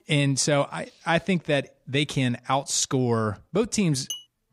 and so I I think that they can outscore. Both teams